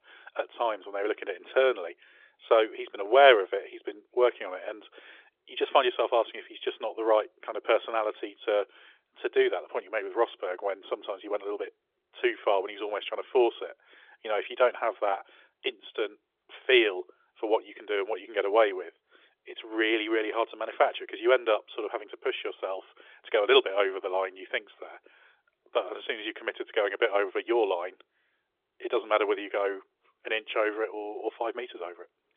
at times when they were looking at it internally. So he's been aware of it, he's been working on it, and you just find yourself asking if he's just not the right kind of personality to, to do that. The point you made with Rosberg when sometimes he went a little bit too far when he was almost trying to force it. You know, if you don't have that instant, Feel for what you can do and what you can get away with it's really really hard to manufacture because you end up sort of having to push yourself to go a little bit over the line you thinks there, but as soon as you're committed to going a bit over your line, it doesn't matter whether you go an inch over it or, or five meters over it